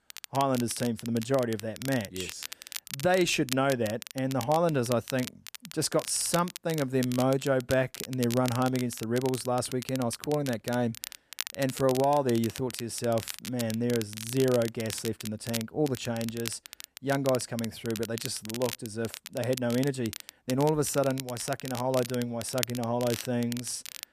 Highlanders team for the majority of that match. Yes. they should know that, and the Highlanders, I think. Just got something of their mojo back in their run home against the Rebels last weekend. I was calling that game, and for a while there, you thought to yourself, Man, there is zero gas left in the tank. All the changes, young guys coming through, but they just looked as if they had no energy. Then all of a sudden, a Naholo doing a Naholo things.